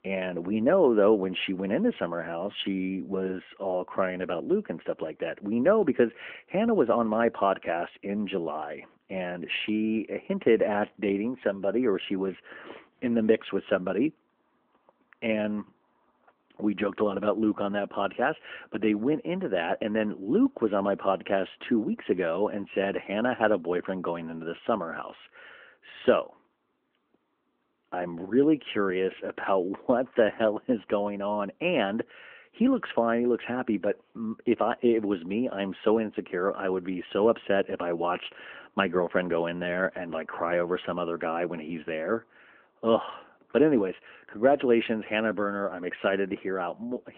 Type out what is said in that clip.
And we know though, when she went into Summer House, she was all crying about Luke and stuff like that. We know because Hannah was on my podcast in July and she hinted at dating somebody or she was in the mix with somebody. And we joked a lot about Luke on that podcast, but they went into that. And then Luke was on my podcast two weeks ago and said Hannah had a boyfriend going into the Summer House. So. I'm really curious about what the hell is going on, and he looks fine, he looks happy, but if i if it was me, I'm so insecure, I would be so upset if I watched my girlfriend go in there and like cry over some other guy when he's there. oh. But anyways, congratulations, Hannah Berner. I'm excited to hear out